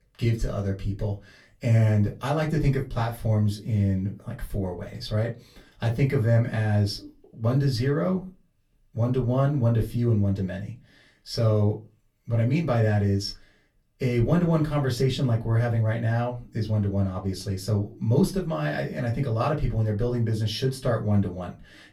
give to other people. And I like to think of platforms in like four ways, right? I think of them as one to zero, one to one, one to few, and one to many. So, what I mean by that is, a one to one conversation like we're having right now is one to one obviously so most of my and i think a lot of people when they're building business should start one to one